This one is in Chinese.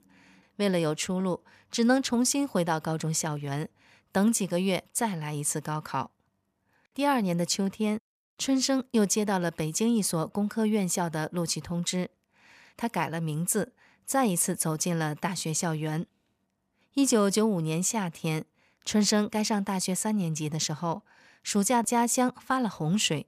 ，为了有出路，只能重新回到高中校园，等几个月再来一次高考。第二年的秋天，春生又接到了北京一所工科院校的录取通知，他改了名字。再一次走进了大学校园。一九九五年夏天，春生该上大学三年级的时候，暑假家乡发了洪水，